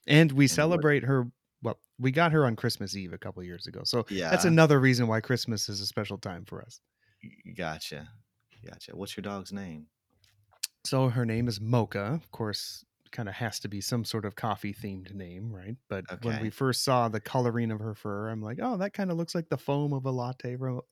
And we Any celebrate word? her. Well, we got her on Christmas Eve a couple of years ago. So yeah. That's another reason why Christmas is a special time for us. Gotcha. Gotcha. What's your dog's name? so her name is mocha of course kind of has to be some sort of coffee themed name right but okay. when we first saw the coloring of her fur i'm like oh that kind of looks like the foam of a latte or a